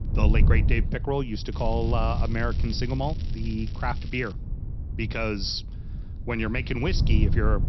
the late, great Dave Pickerel used to call uh, American single malt the craft beer because when you're making whiskey, if you're a